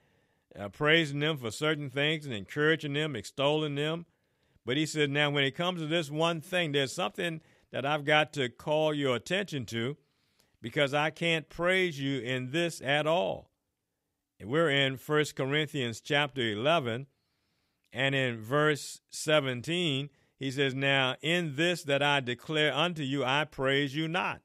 uh, praising them for certain things and encouraging them, extolling them. But he said, Now, when it comes to this one thing, there's something that I've got to call your attention to because I can't praise you in this at all. And we're in 1 Corinthians chapter 11, and in verse 17, he says, Now, in this that I declare unto you, I praise you not.